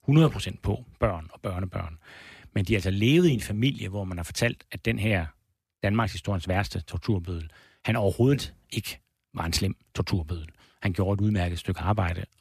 100% på børn og børnebørn. Men de har altså levet i en familie, hvor man har fortalt, at den her, Danmarks historiens værste torturbødel, han overhovedet ikke var en slem torturbødel. Han gjorde et udmærket stykke arbejde,